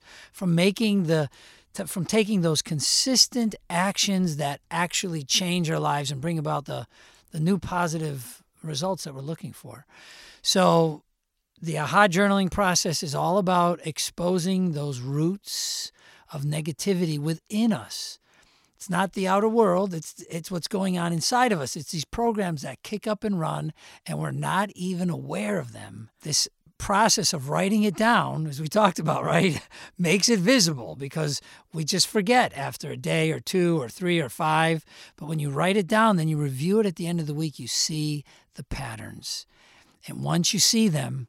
from making the from taking those consistent actions that actually change our lives and bring about the the new positive results that we're looking for. So the aha journaling process is all about exposing those roots of negativity within us. It's not the outer world, it's it's what's going on inside of us. It's these programs that kick up and run and we're not even aware of them. This process of writing it down, as we talked about, right, makes it visible because we just forget after a day or two or three or five, but when you write it down, then you review it at the end of the week, you see the patterns. And once you see them,